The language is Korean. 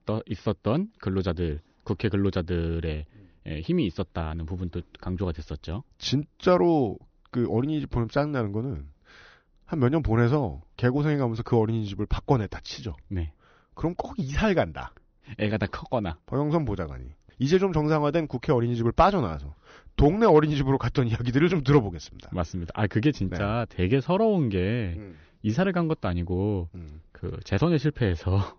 있었던 근로자들 국회 근로자들의. 힘이 있었다, 는 부분도 강조가 됐었죠. 진짜로, 그, 어린이집 보내면 짜증나는 거는, 한몇년 보내서, 개고생해 가면서 그 어린이집을 바꿔냈다, 치죠. 네. 그럼 꼭 이사를 간다. 애가 다 컸거나. 허영선 보좌관이. 이제 좀 정상화된 국회 어린이집을 빠져나와서, 동네 어린이집으로 갔던 이야기들을 좀 들어보겠습니다. 맞습니다. 아, 그게 진짜 네. 되게 서러운 게, 음. 이사를 간 것도 아니고, 음. 그, 재선에 실패해서.